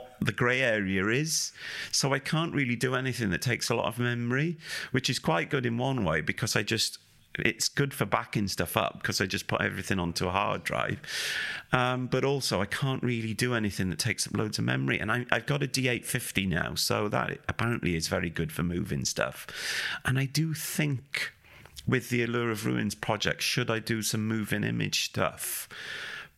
the grey area is so i can't really do anything that takes a lot of memory which is quite good in one way because i just it's good for backing stuff up because i just put everything onto a hard drive um, but also, I can't really do anything that takes up loads of memory, and I, I've got a D eight fifty now, so that apparently is very good for moving stuff. And I do think with the Allure of Ruins project, should I do some moving image stuff?